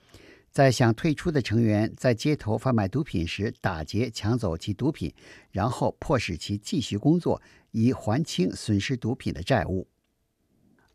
在想退出的成员在街头贩卖毒品时打劫，抢走其毒品，然后迫使其继续工作，以还清损失毒品的债务